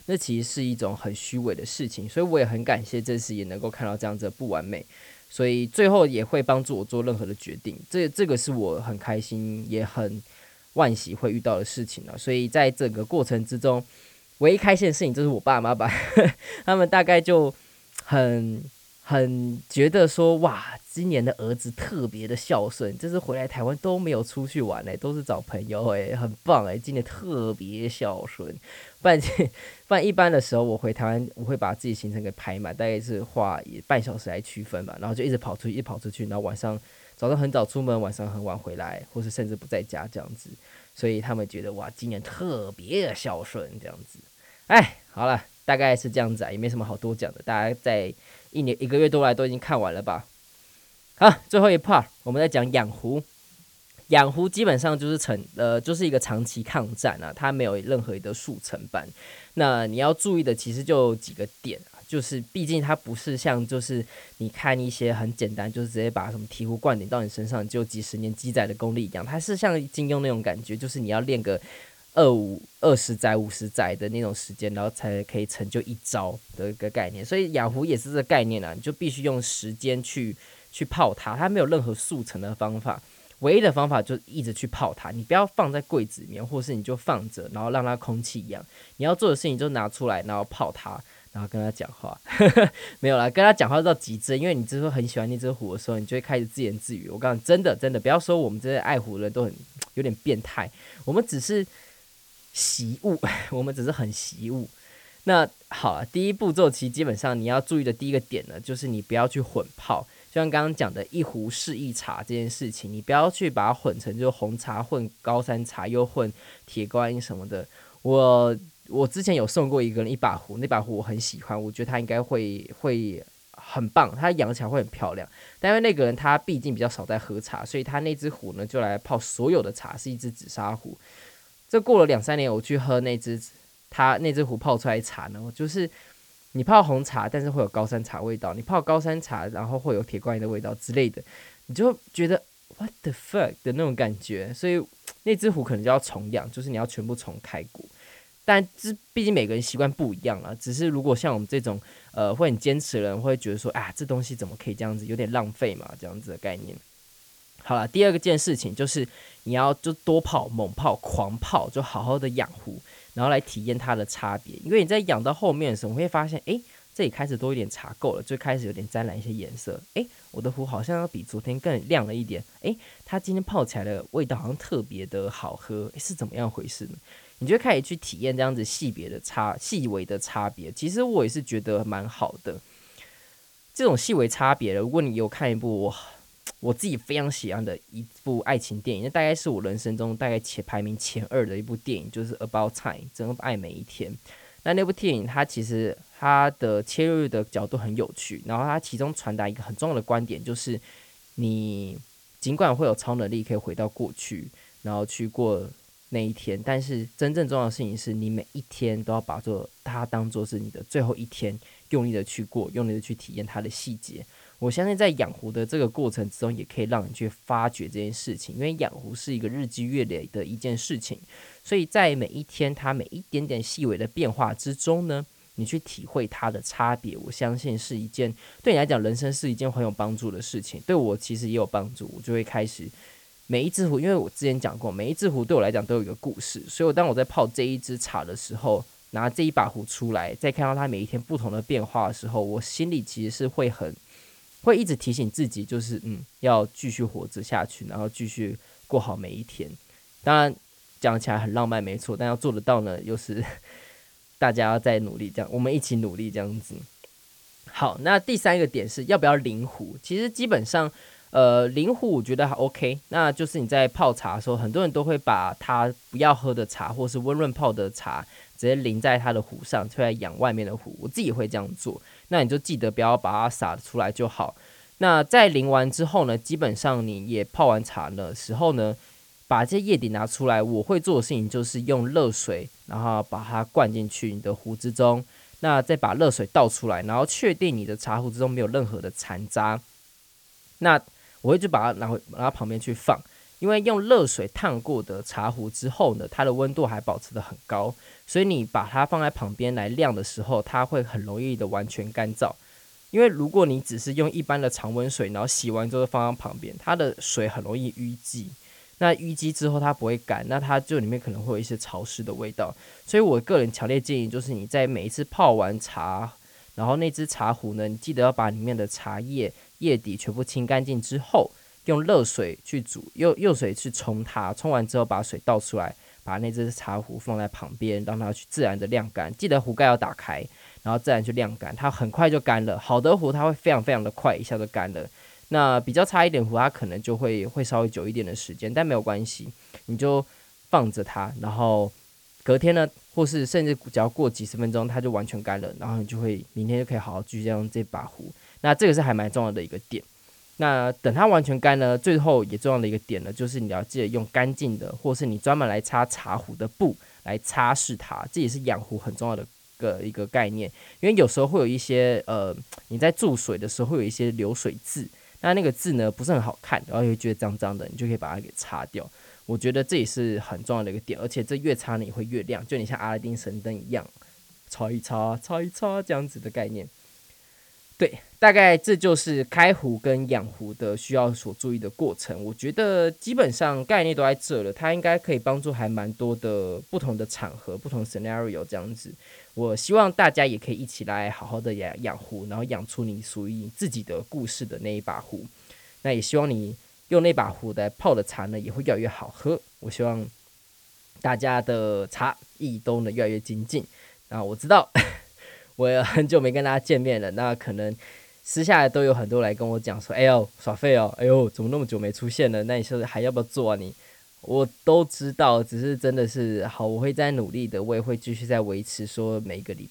那其实是一种很虚伪的事情。所以，我也很感谢这次也能够看到这样子的不完美，所以最后也会帮助我做任何的决定。这这个是我很开心，也很万喜会遇到的事情了。所以，在整个过程之中。唯一开心的事情就是我爸妈吧，他们大概就很很觉得说，哇，今年的儿子特别的孝顺，这次回来台湾都没有出去玩嘞、欸，都是找朋友诶、欸，很棒诶、欸，今年特别孝顺。不然不然一般的时候我回台湾，我会把自己行程给排满，大概是花半小时来区分吧，然后就一直跑出去，一跑出去，然后晚上早上很早出门，晚上很晚回来，或是甚至不在家这样子，所以他们觉得哇，今年特别孝顺这样子。哎，好了，大概是这样子啊，也没什么好多讲的。大家在一年一个月多来都已经看完了吧？好，最后一 part，我们在讲养壶。养壶基本上就是成呃，就是一个长期抗战啊，它没有任何一个速成版。那你要注意的其实就几个点啊，就是毕竟它不是像，就是你看一些很简单，就是直接把什么醍醐灌顶到你身上，就几十年积攒的功力一样。它是像金庸那种感觉，就是你要练个。二五二十载五十载的那种时间，然后才可以成就一招的一个概念。所以雅虎也是这个概念啊，你就必须用时间去去泡它，它没有任何速成的方法，唯一的方法就是一直去泡它。你不要放在柜子里面，或是你就放着，然后让它空气一样。你要做的事情就拿出来，然后泡它，然后跟他讲话。没有啦，跟他讲话到几针，因为你这时候很喜欢那只虎的时候，你就会开始自言自语。我告诉你，真的真的，不要说我们这些爱虎的人都很有点变态，我们只是。习物，我们只是很习物。那好了，第一步骤其实基本上你要注意的第一个点呢，就是你不要去混泡。就像刚刚讲的一壶是一茶这件事情，你不要去把它混成，就是红茶混高山茶又混铁观音什么的。我我之前有送过一个人一把壶，那把壶我很喜欢，我觉得他应该会会很棒，他养起来会很漂亮。但因为那个人他毕竟比较少在喝茶，所以他那只壶呢就来泡所有的茶，是一只紫砂壶。这过了两三年，我去喝那只它那只壶泡出来茶呢，就是你泡红茶，但是会有高山茶味道；你泡高山茶，然后会有铁观音的味道之类的，你就觉得 What the fuck 的那种感觉，所以那只壶可能就要重养，就是你要全部重开锅。但这毕竟每个人习惯不一样了、啊，只是如果像我们这种呃会很坚持的人，会觉得说啊，这东西怎么可以这样子，有点浪费嘛，这样子的概念。好了，第二个件事情就是你要就多泡、猛泡、狂泡，就好好的养壶，然后来体验它的差别。因为你在养到后面的时候，会发现，哎，这里开始多一点茶垢了，就开始有点沾染一些颜色。哎，我的壶好像要比昨天更亮了一点。哎，它今天泡起来的味道好像特别的好喝，是怎么样回事呢？你就开始去体验这样子细别的差、细微的差别。其实我也是觉得蛮好的，这种细微差别的，如果你有看一部我自己非常喜欢的一部爱情电影，那大概是我人生中大概且排名前二的一部电影，就是《About Time》，《真爱每一天》。那那部电影它其实它的切入的角度很有趣，然后它其中传达一个很重要的观点，就是你尽管会有超能力可以回到过去，然后去过。那一天，但是真正重要的事情是你每一天都要把做它当做是你的最后一天，用力的去过，用力的去体验它的细节。我相信在养壶的这个过程之中，也可以让你去发掘这件事情，因为养壶是一个日积月累的一件事情，所以在每一天它每一点点细微的变化之中呢，你去体会它的差别，我相信是一件对你来讲人生是一件很有帮助的事情。对我其实也有帮助，我就会开始。每一只壶，因为我之前讲过，每一只壶对我来讲都有一个故事，所以我当我在泡这一支茶的时候，拿这一把壶出来，再看到它每一天不同的变化的时候，我心里其实是会很会一直提醒自己，就是嗯，要继续活着下去，然后继续过好每一天。当然讲起来很浪漫，没错，但要做得到呢，又是大家在努力这样，我们一起努力这样子。好，那第三个点是要不要灵壶？其实基本上。呃，淋壶我觉得还 OK，那就是你在泡茶的时候，很多人都会把它不要喝的茶，或是温润泡的茶，直接淋在它的壶上，出来养外面的壶。我自己会这样做，那你就记得不要把它洒出来就好。那在淋完之后呢，基本上你也泡完茶呢时候呢，把这些液体拿出来，我会做的事情就是用热水，然后把它灌进去你的壶之中，那再把热水倒出来，然后确定你的茶壶之中没有任何的残渣，那。我一直把它拿回拿旁边去放，因为用热水烫过的茶壶之后呢，它的温度还保持的很高，所以你把它放在旁边来晾的时候，它会很容易的完全干燥。因为如果你只是用一般的常温水，然后洗完之后放到旁边，它的水很容易淤积，那淤积之后它不会干，那它就里面可能会有一些潮湿的味道。所以我个人强烈建议，就是你在每一次泡完茶。然后那只茶壶呢？你记得要把里面的茶叶叶底全部清干净之后，用热水去煮，用用水去冲它。冲完之后把水倒出来，把那只茶壶放在旁边，让它去自然的晾干。记得壶盖要打开，然后自然去晾干。它很快就干了。好的壶，它会非常非常的快，一下就干了。那比较差一点壶，它可能就会会稍微久一点的时间，但没有关系，你就放着它，然后。隔天呢，或是甚至只要过几十分钟，它就完全干了，然后你就会明天就可以好好续用这把壶。那这个是还蛮重要的一个点。那等它完全干呢，最后也重要的一个点呢，就是你要记得用干净的，或是你专门来擦茶壶的布来擦拭它，这也是养壶很重要的。个一个概念，因为有时候会有一些呃，你在注水的时候会有一些流水渍，那那个渍呢不是很好看，然后又觉得脏脏的，你就可以把它给擦掉。我觉得这也是很重要的一个点，而且这越擦也会越亮，就你像阿拉丁神灯一样，擦一擦，擦一擦这样子的概念。对，大概这就是开壶跟养壶的需要所注意的过程。我觉得基本上概念都在这了，它应该可以帮助还蛮多的不同的场合、不同 scenario 这样子。我希望大家也可以一起来好好的养养壶，然后养出你属于你自己的故事的那一把壶。那也希望你用那把壶来泡的茶呢，也会越来越好喝。我希望大家的茶艺都能越来越精进。那我知道 。我也很久没跟大家见面了，那可能私下来都有很多来跟我讲说：“哎呦，耍废哦，哎呦，怎么那么久没出现了？那你是还要不要做啊你？你我都知道，只是真的是好，我会再努力的，我也会继续在维持说每一个礼